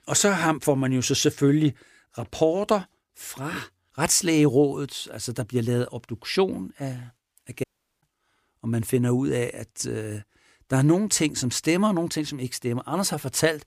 Og så ham får man jo så selvfølgelig rapporter fra Retslægerådet, altså der bliver lavet obduktion af, af Gerda, og man finder ud af, at øh, der er nogle ting, som stemmer, og nogle ting, som ikke stemmer. Anders har fortalt,